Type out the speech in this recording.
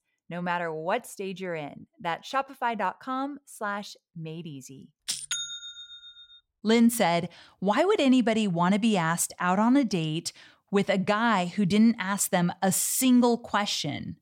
no matter what stage you're in. That shopify.com slash madeeasy. Lynn said, Why would anybody want to be asked out on a date with a guy who didn't ask them a single question?